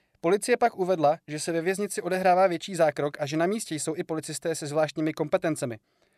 Policie pak uvedla, že se ve věznici odehrává větší zákrok a že na místě jsou i policisté se zvláštními kompetencemi.